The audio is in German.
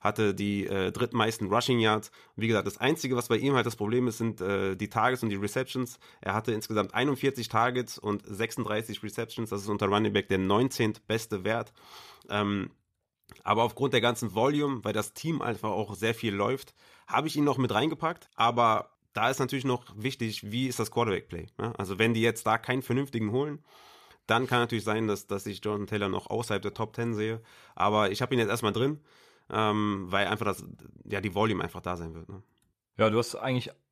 hatte die äh, drittmeisten Rushing Yards. Wie gesagt, das Einzige, was bei ihm halt das Problem ist, sind äh, die Targets und die Receptions. Er hatte insgesamt 41 Targets und 36 Receptions, das ist unter Running Back der 19. beste Wert. Ähm, aber aufgrund der ganzen Volume, weil das Team einfach auch sehr viel läuft, habe ich ihn noch mit reingepackt, aber... Da ist natürlich noch wichtig, wie ist das Quarterback-Play. Also wenn die jetzt da keinen vernünftigen holen, dann kann natürlich sein, dass, dass ich Jordan Taylor noch außerhalb der Top Ten sehe. Aber ich habe ihn jetzt erstmal drin, weil einfach das ja die Volume einfach da sein wird. Ja, du hast eigentlich